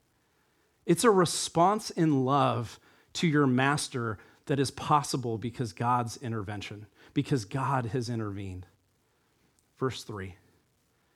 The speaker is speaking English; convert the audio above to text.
it's a response in love to your master that is possible because God's intervention, because God has intervened. Verse three,